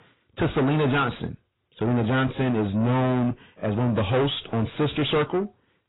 to Selena Johnson. Selena Johnson is known as one of the hosts on Sister Circle.